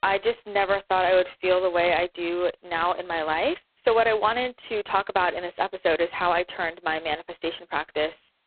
I just never thought I would feel the way I do now in my life. So, what I wanted to talk about in this episode is how I turned my manifestation practice